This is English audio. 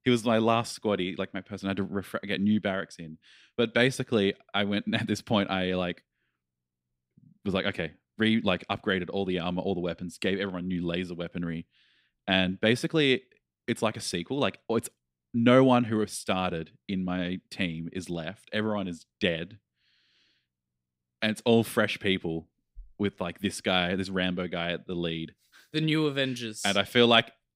He was my last squaddy, like my person. I had to refra- get new barracks in. But basically, I went and at this point. I like was like, okay, re- like upgraded all the armor, all the weapons. Gave everyone new laser weaponry, and basically, it's like a sequel. Like it's no one who has started in my team is left. Everyone is dead, and it's all fresh people. With like this guy, this Rambo guy at the lead, the new Avengers, and I feel like,